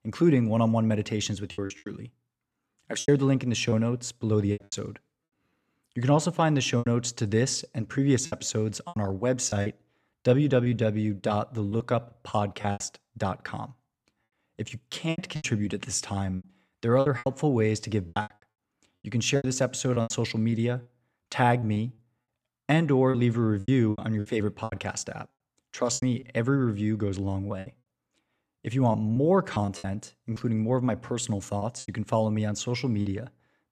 including one-on-one meditations with Yours Truly. I've shared the link in the show notes below the episode. You can also find the show notes to this and previous episodes on our website www.thelookuppodcast.com. If you can't contribute at this time, there are other helpful ways to give back. You can share this episode on social media, tag me and or leave a review on your favorite podcast app trust me every review goes a long way if you want more content including more of my personal thoughts you can follow me on social media